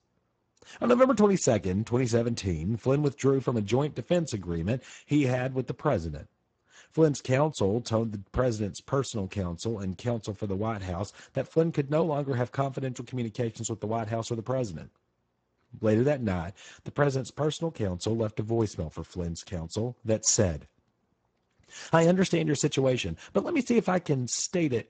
On November 22, 2017, Flynn withdrew from a joint defense agreement he had with the president. Flynn's counsel told the president's personal counsel and counsel for the White House that Flynn could no longer have confidential communications with the White House or the president. Later that night, the president's personal counsel left a voicemail for Flynn's counsel that said, I understand your situation, but let me see if I can state it